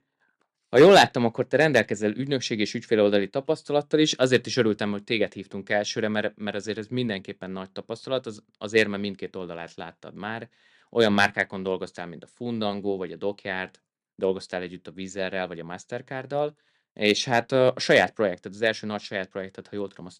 Ha jól láttam, akkor te rendelkezel ügynökség és ügyféloldali tapasztalattal is. Azért is örültem, hogy téged hívtunk elsőre, mert, mert azért ez mindenképpen nagy tapasztalat. Az, azért, mert mindkét oldalát láttad már. Olyan márkákon dolgoztál, mint a Fundango, vagy a Dockyard, Dolgoztál együtt a Vizerrel vagy a Mastercard-dal, És hát a, a saját projektet, az első nagy saját projektet, ha jól tudom, a